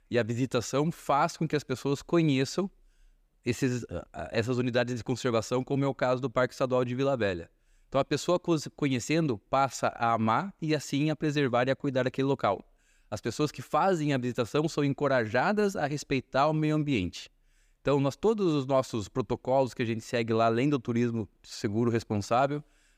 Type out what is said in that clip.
e a visitação faz com que as pessoas conheçam esses, essas unidades de conservação, como é o caso do Parque Estadual de Vila Velha. Então, a pessoa conhecendo passa a amar e, assim, a preservar e a cuidar daquele local. As pessoas que fazem a visitação são encorajadas a respeitar o meio ambiente. Então, nós, todos os nossos protocolos que a gente segue lá, além do turismo seguro responsável,